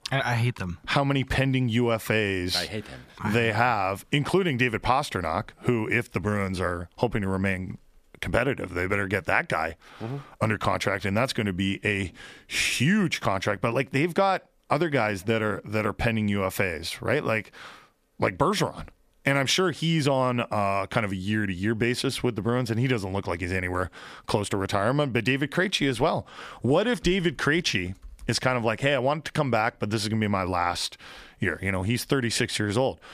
I I hate them. How many pending UFAs they have, including David Posternak, who, if the Bruins are hoping to remain competitive, they better get that guy Mm -hmm. under contract. And that's going to be a huge contract. But, like, they've got. Other guys that are that are pending UFAs, right? Like, like Bergeron, and I'm sure he's on uh, kind of a year to year basis with the Bruins, and he doesn't look like he's anywhere close to retirement. But David Krejci as well. What if David Krejci is kind of like, hey, I want to come back, but this is going to be my last year. You know, he's 36 years old.